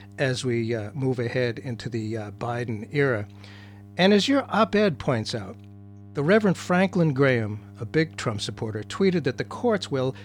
as we uh, move ahead into the uh, Biden era. And as your op ed points out, the Reverend Franklin Graham, a big Trump supporter, tweeted that the courts will,